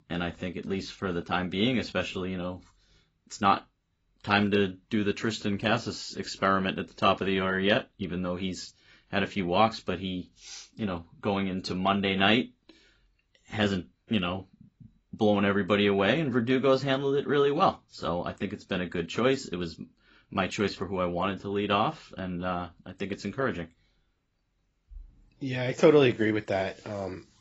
And I think, at least for the time being, especially, you know, it's not time to do the Tristan Cassis experiment at the top of the hour yet, even though he's had a few walks. But he, you know, going into Monday night hasn't, you know, Blown everybody away, and Verdugo's handled it really well. So I think it's been a good choice. It was my choice for who I wanted to lead off, and uh, I think it's encouraging. Yeah, I totally agree with that. Um,